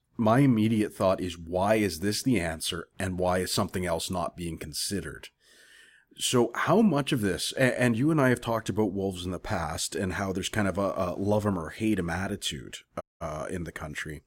my immediate thought is why is this the answer and why is something else not being considered? So, how much of this, and you and I have talked about wolves in the past and how there's kind of a, a love them or hate them attitude uh, in the country,